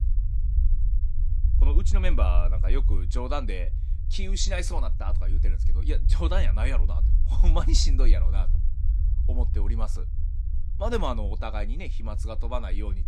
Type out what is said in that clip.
このうちのメンバーなんかよく冗談で気を失いそうなったとか言うてるんですけどいや冗談やないやろうなってほんまにしんどいやろうなと思っておりますまあでもあのお互いにね飛沫が飛ばないように